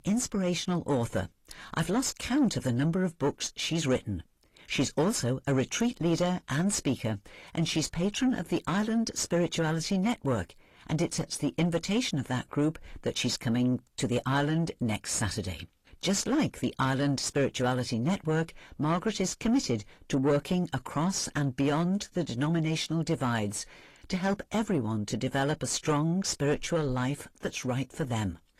inspirational author. I've lost count of the number of books she's written. She's also a retreat leader and speaker, and she's patron of the Island Spirituality Network, and it's at the invitation of that group that she's coming to the island next Saturday. Just like the Island Spirituality Network, Margaret is committed to working across and beyond the denominational divides to help everyone to develop a strong spiritual life that's right for them.